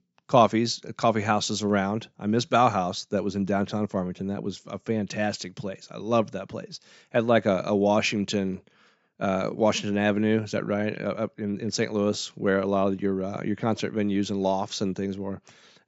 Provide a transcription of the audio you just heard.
coffees, coffee houses around. I miss Bauhaus that was in downtown Farmington. That was a fantastic place. I loved that place. Had like a, a Washington uh, Washington Avenue is that right uh, up in in St. Louis where a lot of your uh, your concert venues and lofts and things were.